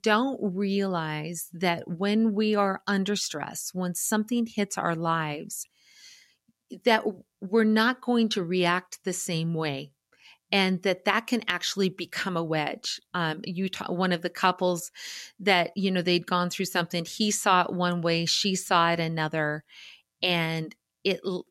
don't realize that when we are under stress when something hits our lives that we're not going to react the same way and that that can actually become a wedge um, you talk, one of the couples that you know they'd gone through something he saw it one way she saw it another and it,